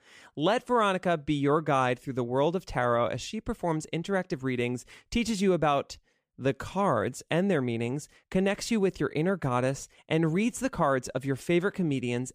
Let Veronica be your guide through the world of tarot as she performs interactive readings, teaches you about the cards and their meanings connects you with your inner goddess and reads the cards of your favorite comedians